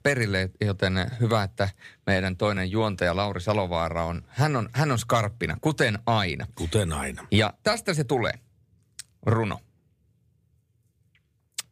perille, joten hyvä, että meidän toinen juontaja Lauri Salovaara on, hän on, hän on skarppina, kuten aina. Kuten aina. Ja tästä se tulee. Runo.